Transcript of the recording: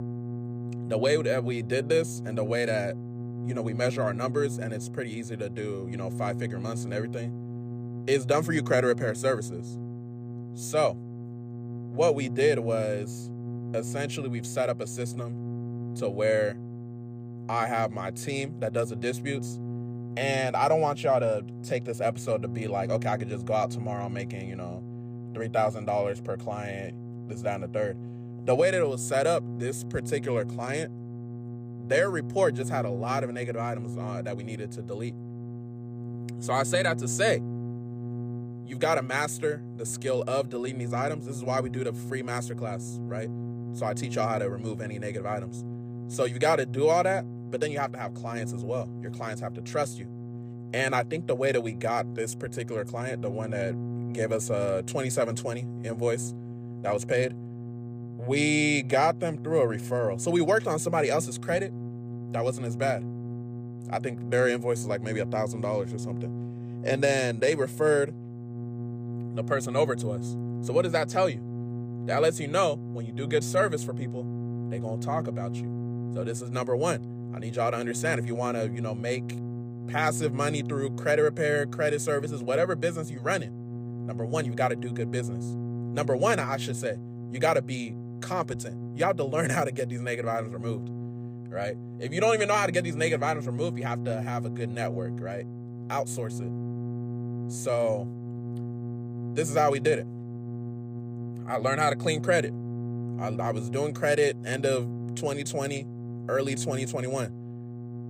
the way that we did this and the way that you know we measure our numbers and it's pretty easy to do you know five figure months and everything is done for you credit repair services. So what we did was essentially we've set up a system to where I have my team that does the disputes. And I don't want y'all to take this episode to be like, okay, I could just go out tomorrow I'm making, you know, $3,000 per client, this down the third. The way that it was set up, this particular client, their report just had a lot of negative items uh, that we needed to delete. So I say that to say, you've got to master the skill of deleting these items. This is why we do the free masterclass, right? So I teach y'all how to remove any negative items. So you got to do all that but then you have to have clients as well your clients have to trust you and i think the way that we got this particular client the one that gave us a 2720 invoice that was paid we got them through a referral so we worked on somebody else's credit that wasn't as bad i think their invoice is like maybe a thousand dollars or something and then they referred the person over to us so what does that tell you that lets you know when you do good service for people they're gonna talk about you so this is number one i need y'all to understand if you want to you know make passive money through credit repair credit services whatever business you're running number one you got to do good business number one i should say you got to be competent you have to learn how to get these negative items removed right if you don't even know how to get these negative items removed you have to have a good network right outsource it so this is how we did it i learned how to clean credit i, I was doing credit end of 2020 Early 2021,